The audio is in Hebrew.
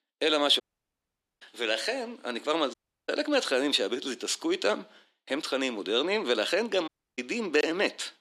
אלא משהו ולכן אני כבר מזהיר, חלק מהתכנים שהבית התעסקו איתם, הם תכנים מודרניים, ולכן גם מפחידים באמת.